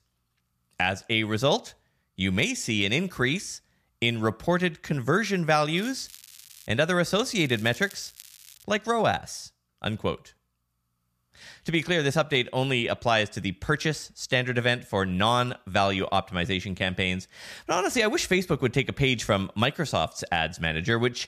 As a result, you may see an increase in reported conversion values and other associated metrics like ROAS. Unquote. To be clear, this update only applies to the purchase standard event for non value optimization campaigns. But honestly, I wish Facebook would take a page from Microsoft's Ads Manager, which